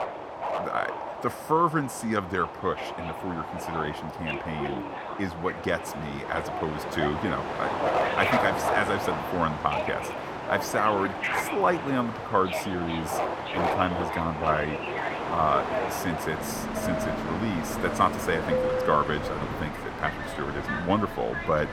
the fervency of their push in the for your consideration campaign is what gets me, as opposed to you know, I, I think I've as I've said before on the podcast, I've soured slightly on the Picard series in the time that has gone by. Uh, since it's since its release, that's not to say I think that it's garbage. I don't think that Patrick Stewart isn't wonderful. But